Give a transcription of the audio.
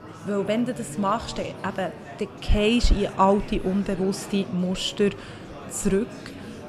wo wenn du das machst, dann dann gehst ihr in alte unbewusste Muster zurück,